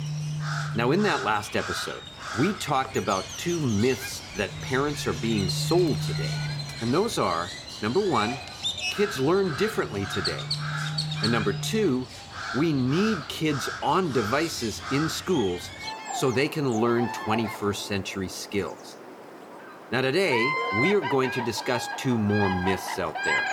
Now, in that last episode, we talked about two myths that parents are being sold today. And those are, number one, kids learn differently today. And number two, we need kids on devices in schools so they can learn 21st century skills. Now, today we are going to discuss two more myths out there.